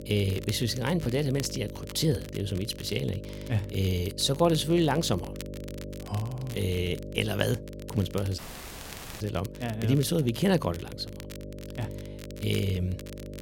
hvis vi skal regne på data, mens de er krypteret, det er jo som et speciale, ja. Æh, så går det selvfølgelig langsommere. Oh. Æh, eller hvad, kunne man spørge sig selv om. Ja, ja. Men de metoder, vi kender, godt det langsommere. Ja.